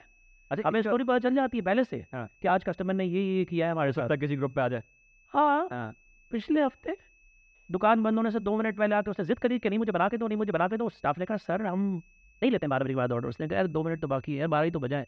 अच्छा हमें स्टोरी भी पता चल जाती जा है पहले से कि आज कस्टमर ने यही किया है हमारे साथ किसी ग्रुप पे आ जाए हाँ पिछले हफ्ते दुकान बंद होने से दो मिनट पहले आके उसने ज़िद करी कि नहीं मुझे बना के दो नहीं मुझे बना के दो स्टाफ ने कहा सर हम नहीं लेते हैं बारह बजे के बाद ऑर्डर उसने कहा दो मिनट तो बाकी है बारह ही तो बजाए